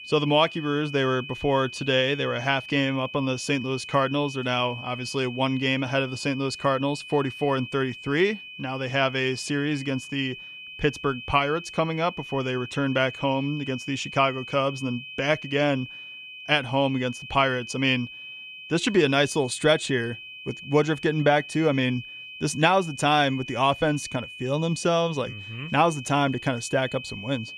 So the Milwaukee Brewers, they were before today, they were a half game up on the St. Louis Cardinals. They're now obviously one game ahead of the St. Louis Cardinals, forty-four and thirty-three. Now they have a series against the Pittsburgh Pirates coming up before they return back home against the Chicago Cubs, and then back again at home against the Pirates. I mean, this should be a nice little stretch here with Woodruff getting back too. I mean. This now is the time with the offense kind of feeling themselves. Like mm-hmm. now's the time to kind of stack up some wins.